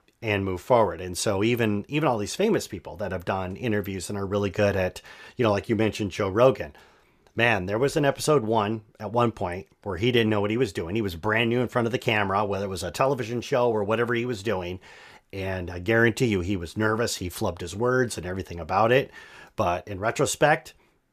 and move forward. And so even even all these famous people that have done interviews and are really good at, you know, like you mentioned Joe Rogan. Man, there was an episode one at one point where he didn't know what he was doing. He was brand new in front of the camera, whether it was a television show or whatever he was doing, and I guarantee you he was nervous. He flubbed his words and everything about it, but in retrospect,